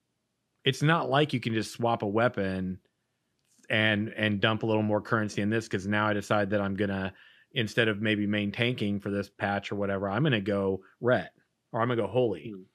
it's not like you can just swap a weapon. And and dump a little more currency in this because now I decide that I'm gonna instead of maybe main tanking for this patch or whatever, I'm gonna go ret or I'm gonna go holy.